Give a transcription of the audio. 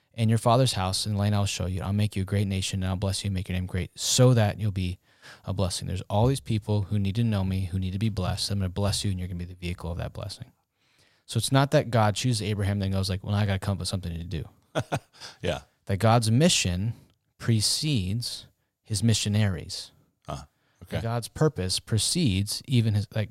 and your father's house, and the land I'll show you. I'll make you a great nation, and I'll bless you and make your name great, so that you'll be. A blessing. There's all these people who need to know me, who need to be blessed. I'm going to bless you, and you're going to be the vehicle of that blessing. So it's not that God chooses Abraham, then goes like, "Well, I got to come up with something to do." yeah, that God's mission precedes His missionaries. Uh, okay. That God's purpose precedes even His